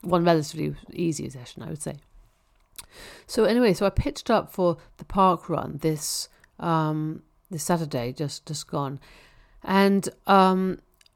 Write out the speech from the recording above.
one relatively easy session I would say so anyway, so I pitched up for the park run this um, this Saturday, just, just gone. And